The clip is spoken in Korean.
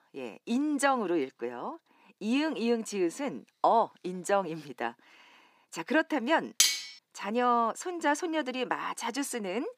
예, 인정으로 읽고요. 이응이응지읒은어 인정입니다. 자 그렇다면 자녀 손자 손녀들이 막 자주 쓰는